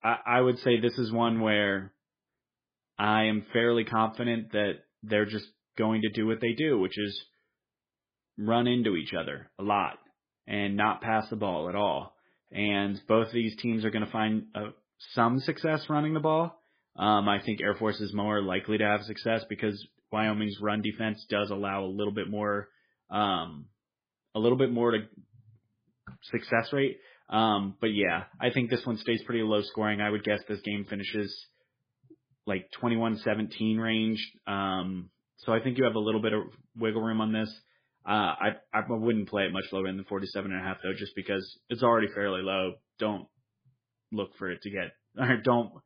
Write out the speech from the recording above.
I, I would say this is one where i am fairly confident that they're just going to do what they do which is run into each other a lot and not pass the ball at all. And both of these teams are going to find uh, some success running the ball. Um, I think Air Force is more likely to have success because Wyoming's run defense does allow a little bit more, um, a little bit more to success rate. Um, but yeah, I think this one stays pretty low scoring. I would guess this game finishes like 21-17 range. Um, so I think you have a little bit of wiggle room on this. Uh, I I wouldn't play it much lower than forty seven and a half though, just because it's already fairly low. Don't look for it to get. Or don't